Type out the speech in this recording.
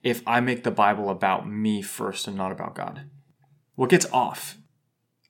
if I make the Bible about me first and not about God? What gets off?